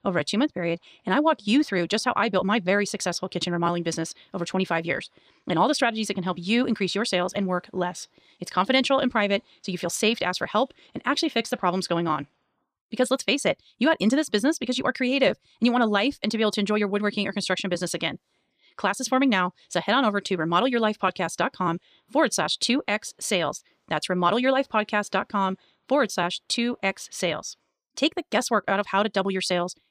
over a two month period, and I walk you through just how I built my very successful kitchen remodeling business over 25 years and all the strategies that can help you increase your sales and work less. It's confidential and private. So, you feel safe to ask for help and actually fix the problems going on. Because let's face it, you got into this business because you are creative and you want a life and to be able to enjoy your woodworking or construction business again. Class is forming now, so head on over to remodelyourlifepodcast.com forward slash 2x sales. That's remodelyourlifepodcast.com forward slash 2x sales. Take the guesswork out of how to double your sales